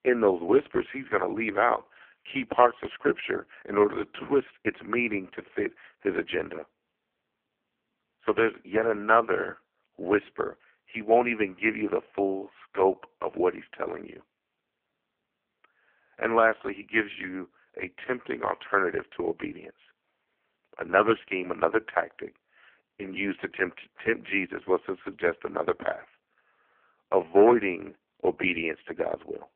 in those whispers he's going to leave out key parts of scripture in order to twist its meaning to fit his agenda so there's yet another whisper he won't even give you the full scope of what he's telling you and lastly, he gives you a tempting alternative to obedience. another scheme, another tactic in use to tempt, tempt jesus was to suggest another path, avoiding obedience to god's will.